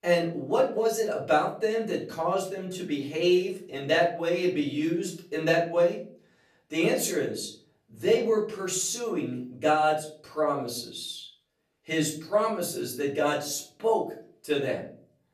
And what was it about them that caused them to behave in that way and be used in that way? The answer is they were pursuing God's promises, His promises that God spoke to them.